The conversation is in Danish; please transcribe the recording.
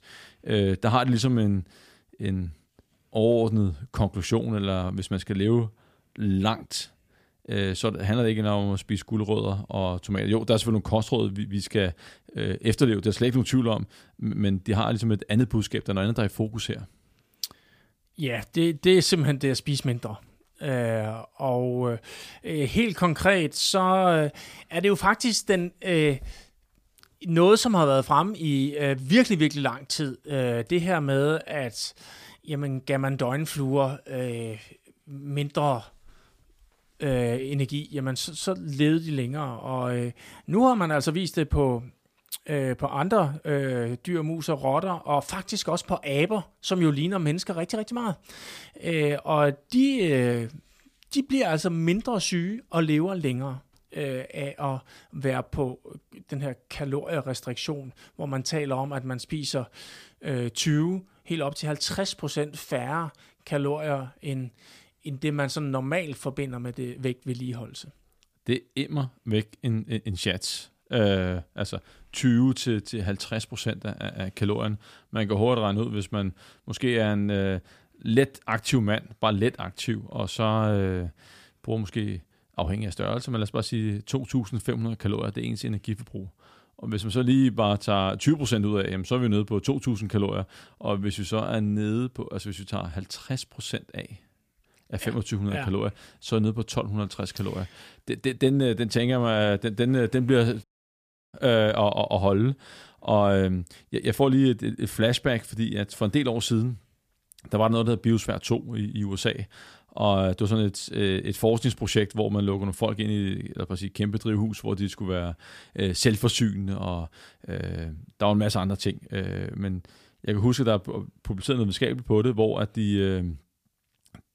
der har det ligesom en, en overordnet konklusion, eller hvis man skal leve langt, så handler det ikke om at spise guldrødder og tomater. Jo, der er selvfølgelig nogle kostråd, vi skal efterleve, der er slet ikke nogen tvivl om, men de har ligesom et andet budskab, der er noget andet, der er i fokus her. Ja, det, det er simpelthen det at spise mindre. Øh, og øh, helt konkret så øh, er det jo faktisk den øh, noget som har været frem i øh, virkelig, virkelig lang tid øh, det her med at jamen gav man dødenfluer øh, mindre øh, energi, jamen så, så levede de længere. Og øh, nu har man altså vist det på Æ, på andre øh, dyr, muser, og rotter, og faktisk også på aber, som jo ligner mennesker rigtig, rigtig meget. Æ, og de, øh, de bliver altså mindre syge og lever længere øh, af at være på den her kalorierestriktion, hvor man taler om, at man spiser øh, 20 helt op til 50 procent færre kalorier end, end det, man sådan normalt forbinder med det vægt ved Det er væk vægt en en Uh, altså 20-50% af kalorien. Man kan hurtigt regne ud, hvis man måske er en uh, let aktiv mand, bare let aktiv, og så uh, bruger måske, afhængig af størrelse, men lad os bare sige 2.500 kalorier, det er ens energiforbrug. Og hvis man så lige bare tager 20% ud af, jamen så er vi nede på 2.000 kalorier. Og hvis vi så er nede på, altså hvis vi tager 50% af, af ja, 2.500 ja. kalorier, så er nede på 1.250 kalorier. Den, den, den tænker jeg mig, den, den, bliver, den at holde. og Jeg får lige et, et flashback, fordi at for en del år siden, der var der noget, der hedder Biosfære 2 i USA, og det var sådan et, et forskningsprojekt, hvor man lukkede nogle folk ind i eller præcis et kæmpe drivhus, hvor de skulle være selvforsyende, og der var en masse andre ting. Men jeg kan huske, at der er publiceret noget videnskabeligt på det, hvor at de...